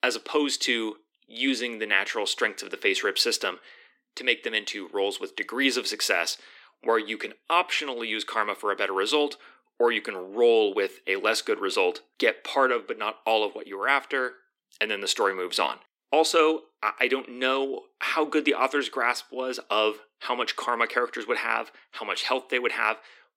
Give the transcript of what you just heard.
as opposed to using the natural strengths of the face rip system to make them into roles with degrees of success where you can optionally use karma for a better result or you can roll with a less good result, get part of but not all of what you were after, and then the story moves on. Also, I don't know how good the author's grasp was of how much karma characters would have, how much health they would have,